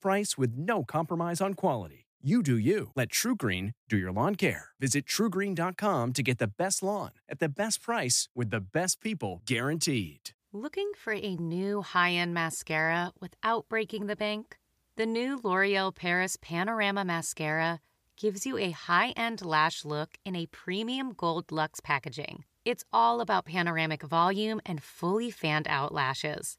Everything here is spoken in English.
price with no compromise on quality. You do you. Let TrueGreen do your lawn care. Visit truegreen.com to get the best lawn at the best price with the best people guaranteed. Looking for a new high end mascara without breaking the bank? The new L'Oreal Paris Panorama Mascara gives you a high end lash look in a premium gold luxe packaging. It's all about panoramic volume and fully fanned out lashes.